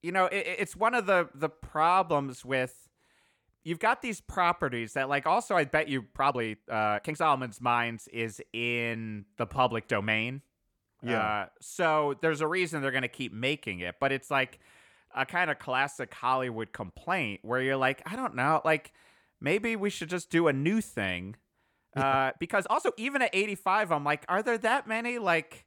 you know it, it's one of the the problems with you've got these properties that like also i bet you probably uh king solomon's minds is in the public domain yeah uh, so there's a reason they're going to keep making it but it's like a kind of classic hollywood complaint where you're like i don't know like maybe we should just do a new thing uh, yeah. because also even at 85 i'm like are there that many like